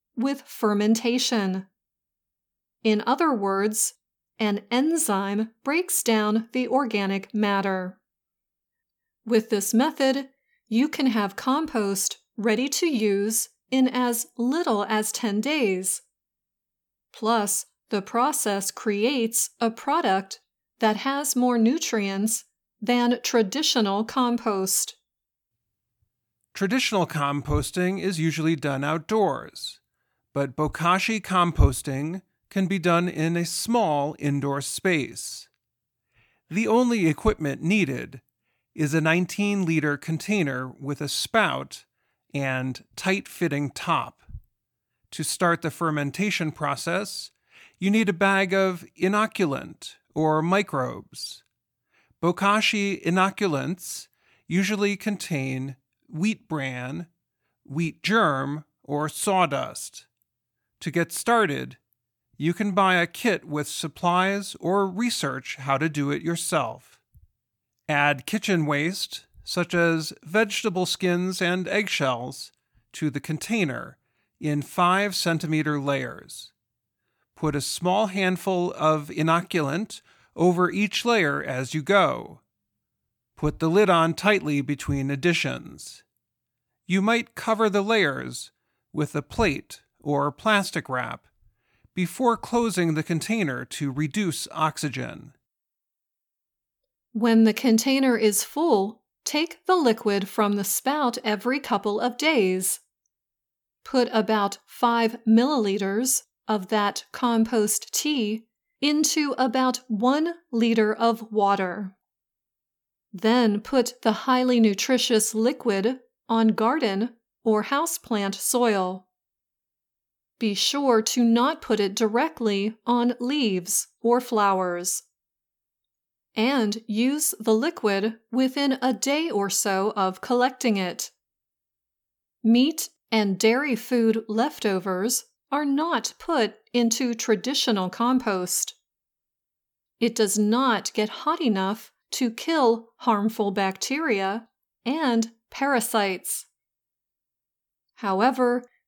with fermentation. In other words, an enzyme breaks down the organic matter. With this method, you can have compost ready to use. In as little as 10 days. Plus, the process creates a product that has more nutrients than traditional compost. Traditional composting is usually done outdoors, but bokashi composting can be done in a small indoor space. The only equipment needed is a 19 liter container with a spout. And tight fitting top. To start the fermentation process, you need a bag of inoculant or microbes. Bokashi inoculants usually contain wheat bran, wheat germ, or sawdust. To get started, you can buy a kit with supplies or research how to do it yourself. Add kitchen waste. Such as vegetable skins and eggshells, to the container in 5 centimeter layers. Put a small handful of inoculant over each layer as you go. Put the lid on tightly between additions. You might cover the layers with a plate or plastic wrap before closing the container to reduce oxygen. When the container is full, Take the liquid from the spout every couple of days. Put about 5 milliliters of that compost tea into about 1 liter of water. Then put the highly nutritious liquid on garden or houseplant soil. Be sure to not put it directly on leaves or flowers. And use the liquid within a day or so of collecting it. Meat and dairy food leftovers are not put into traditional compost. It does not get hot enough to kill harmful bacteria and parasites. However,